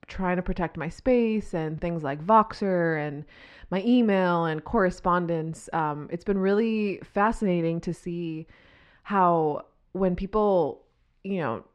Trying to protect my space and things like Voxer and my email and correspondence. Um, it's been really fascinating to see how, when people, you know,